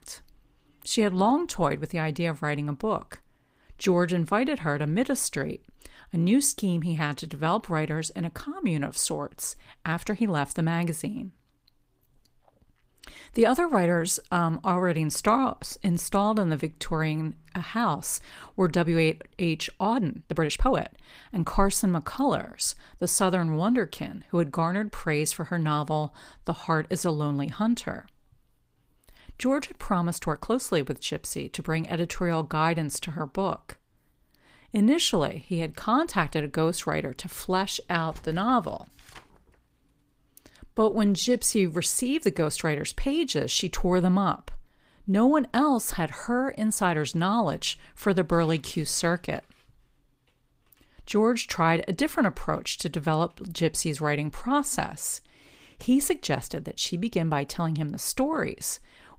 She had long toyed with the idea of writing a book. George invited her to Midas Street, a new scheme he had to develop writers in a commune of sorts after he left the magazine. The other writers um, already installed in the Victorian house were W.H. Auden, the British poet, and Carson McCullers, the Southern Wonderkin, who had garnered praise for her novel, The Heart is a Lonely Hunter. George had promised to work closely with Gypsy to bring editorial guidance to her book. Initially, he had contacted a ghostwriter to flesh out the novel. But when Gypsy received the ghostwriter's pages, she tore them up. No one else had her insider's knowledge for the Burley Q circuit. George tried a different approach to develop Gypsy's writing process. He suggested that she begin by telling him the stories,